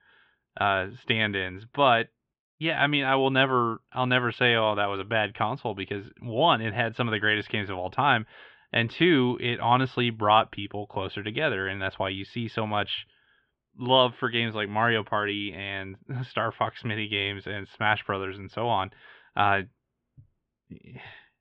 uh stand-ins but yeah, I mean, I will never, I'll never say, "Oh, that was a bad console," because one, it had some of the greatest games of all time, and two, it honestly brought people closer together, and that's why you see so much love for games like Mario Party and Star Fox Mini games and Smash Brothers, and so on. Uh,